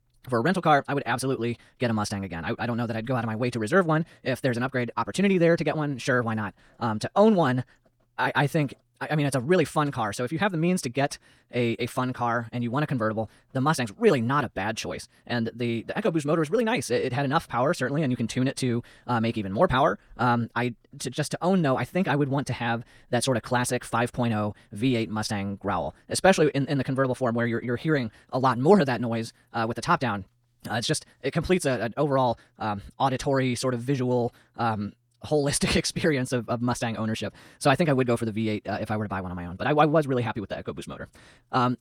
for a rental car, I would absolutely. Get a Mustang again. I, I don't know that I'd go out of my way to reserve one. If there's an upgrade opportunity there to get one, sure, why not? Um, to own one, I I think, I, I mean, it's a really fun car. So if you have the means to get a a fun car and you want a convertible, the Mustang's really not a bad choice. And the the echo boost motor is really nice. It, it had enough power, certainly, and you can tune it to uh, make even more power. Um, I to, just to own though, I think I would want to have that sort of classic 5.0 V8 Mustang growl, especially in in the convertible form where you're, you're hearing a lot more of that noise uh, with the top down. Uh, it's just, it completes a, an overall um, auditory, sort of visual, um, holistic experience of, of Mustang ownership. So I think I would go for the V8 uh, if I were to buy one on my own. But I, I was really happy with the EcoBoost motor. Um,